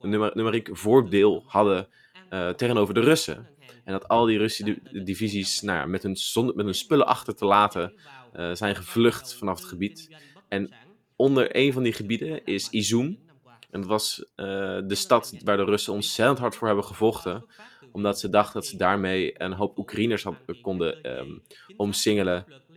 nummeriek voordeel hadden uh, tegenover de Russen. En dat al die Russische di- div- divisies nou ja, met, met hun spullen achter te laten uh, zijn gevlucht vanaf het gebied. En onder een van die gebieden is Izum en het was uh, de stad waar de Russen ontzettend hard voor hebben gevochten. Omdat ze dachten dat ze daarmee een hoop Oekraïners had, konden um, omsingelen.